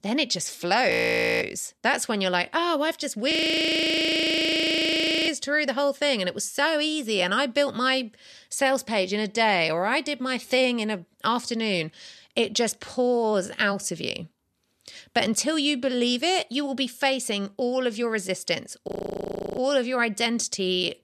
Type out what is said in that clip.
then it just flows. That's when you're like, "Oh, I've just whizzed through the whole thing and it was so easy and I built my sales page in a day or I did my thing in an afternoon. It just pours out of you." But until you believe it, you will be facing all of your resistance, all of your identity